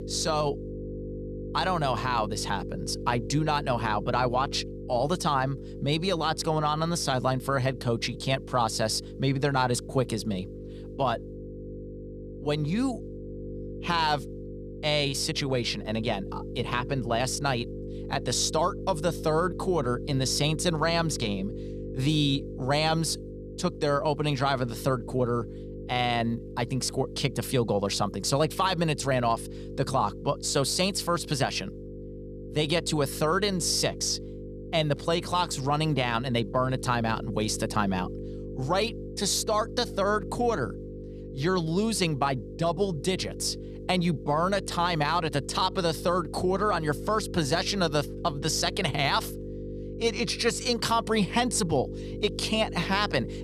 So I don't know how this happens. I do not know how, but I watch all the time. Maybe a lot's going on on the sideline for a head coach. He can't process. Maybe they're not as quick as me. But when you have a situation, and again, it happened last night at the start of the third quarter in the Saints and Rams game, the Rams took their opening drive of the third quarter. And I think scored kicked a field goal or something. So like five minutes ran off the clock. But so Saints first possession, they get to a third and six, and the play clock's running down, and they burn a timeout and waste a timeout right to start the third quarter. You are losing by double digits, and you burn a timeout at the top of the third quarter on your first possession of the of the second half. It, it's just incomprehensible. It can't happen,